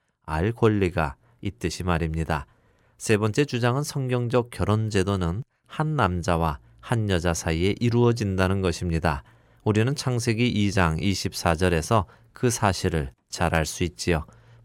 알 권리가 있듯이 말입니다. 세 번째 주장은 성경적 결혼제도는 한 남자와 한 여자 사이에 이루어진다는 것입니다. 우리는 창세기 2장 24절에서 그 사실을 잘알수 있지요.